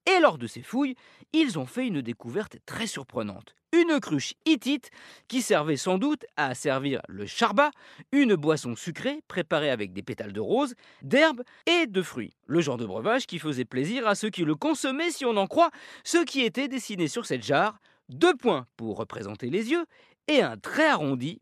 Et lors de ces fouilles, ils ont fait une découverte très surprenante. Une cruche hittite qui servait sans doute à servir le charba, une boisson sucrée préparée avec des pétales de rose, d'herbe et de fruits. Le genre de breuvage qui faisait plaisir à ceux qui le consommaient, si on en croit ce qui était dessiné sur cette jarre. Deux points pour représenter les yeux et un trait arrondi